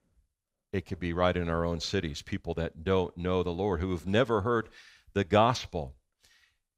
it could be right in our own cities. People that don't know the Lord who have never heard. The gospel.